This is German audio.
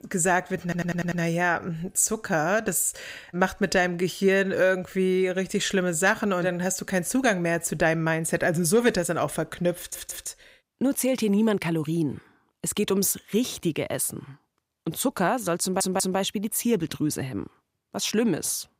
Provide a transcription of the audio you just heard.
gesagt wird, na ja, Zucker, das macht mit deinem Gehirn irgendwie richtig schlimme Sachen und dann hast du keinen Zugang mehr zu deinem Mindset. Also so wird das dann auch verknüpft. Nur zählt hier niemand Kalorien. Es geht ums richtige Essen. Und Zucker soll zum Beispiel die Zirbeldrüse hemmen. Was Schlimmes.